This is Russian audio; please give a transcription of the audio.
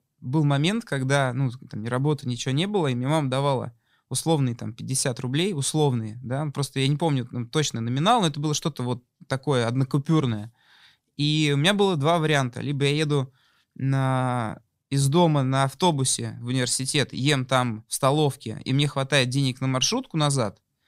был момент, когда, ну, там, ни работы, ничего не было, и мне мама давала условный там 50 рублей условные, да просто я не помню ну, точно номинал но это было что-то вот такое однокупюрное и у меня было два варианта либо я еду на... из дома на автобусе в университет ем там в столовке и мне хватает денег на маршрутку назад